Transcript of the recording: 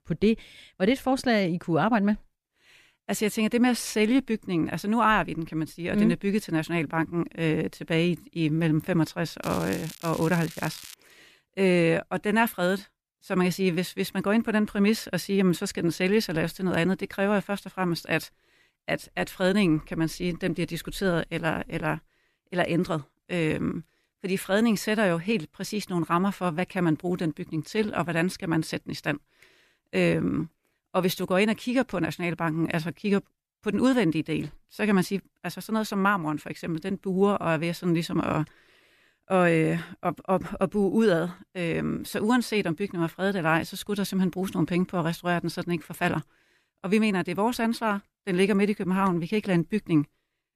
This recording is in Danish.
på det. Var det et forslag, I kunne arbejde med? Altså jeg tænker, det med at sælge bygningen, altså nu ejer vi den, kan man sige, og mm. den er bygget til Nationalbanken øh, tilbage i, i mellem 65 og, øh, og 78. Øh, og den er fredet. Så man kan sige, hvis, hvis man går ind på den præmis og siger, at så skal den sælges eller laves til noget andet, det kræver jo først og fremmest, at, at at fredningen, kan man sige, dem de diskuteret eller eller, eller ændret. Øhm, fordi fredningen sætter jo helt præcis nogle rammer for, hvad kan man bruge den bygning til, og hvordan skal man sætte den i stand. Øhm, og hvis du går ind og kigger på Nationalbanken, altså kigger på den udvendige del, så kan man sige, at altså sådan noget som marmoren for eksempel, den buer og er ved sådan ligesom at og, og, og, og bo udad. Så uanset om bygningen var fredet eller ej, så skulle der simpelthen bruges nogle penge på at restaurere den, så den ikke forfalder. Og vi mener, at det er vores ansvar. Den ligger midt i København. Vi kan ikke lade en bygning,